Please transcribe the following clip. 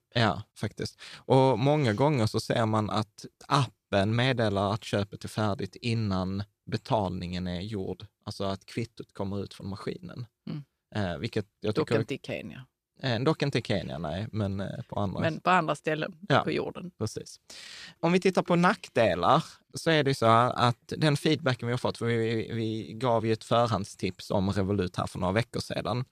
Ja, faktiskt. Och många gånger så ser man att, ah, meddelar att köpet är färdigt innan betalningen är gjord. Alltså att kvittot kommer ut från maskinen. Mm. Eh, vilket jag dock tycker... inte i Kenya. Eh, dock inte i Kenya, nej. Men, eh, på, andra. men på andra ställen ja. på jorden. Precis. Om vi tittar på nackdelar, så är det så så att den feedbacken vi har fått, för vi, vi gav ju ett förhandstips om Revolut här för några veckor sedan.